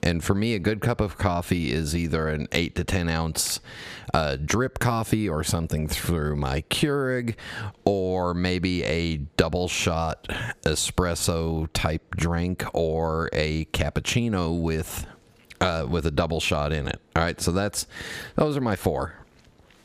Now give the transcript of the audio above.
and for me, a good cup of coffee is either an eight to ten ounce uh, drip coffee or something through my Keurig. Or maybe a double shot espresso type drink or a cappuccino with uh, with a double shot in it. all right so that's those are my four.